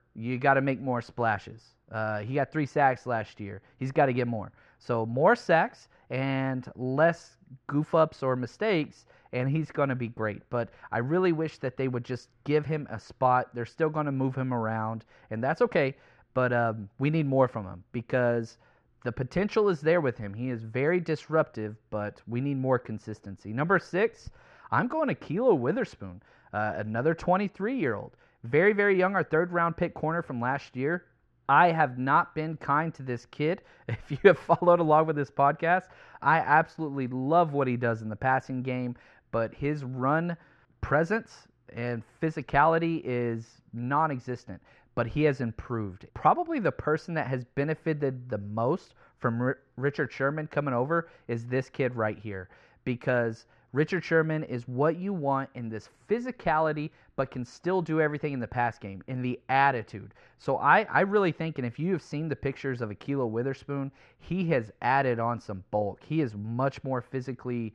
you got to make more splashes. Uh, he got 3 sacks last year. He's got to get more. So more sacks and less goof-ups or mistakes and he's going to be great. But I really wish that they would just give him a spot. They're still going to move him around and that's okay, but um we need more from him because the potential is there with him. He is very disruptive, but we need more consistency. Number six, I'm going to Kilo Witherspoon, uh, another 23 year old. Very, very young, our third round pick corner from last year. I have not been kind to this kid. If you have followed along with this podcast, I absolutely love what he does in the passing game, but his run presence and physicality is non existent. But he has improved. Probably the person that has benefited the most from Richard Sherman coming over is this kid right here because. Richard Sherman is what you want in this physicality but can still do everything in the past game, in the attitude. So I, I really think, and if you have seen the pictures of Akilah Witherspoon, he has added on some bulk. He is much more physically